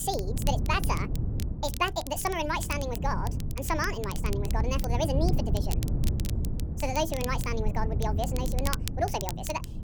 that it's better, it's better it, that some are in right standing with God and some aren't in right standing with God. And therefore, there is a need for division so that those who are in right standing with god would be obvious and those who are not would also be obvious so that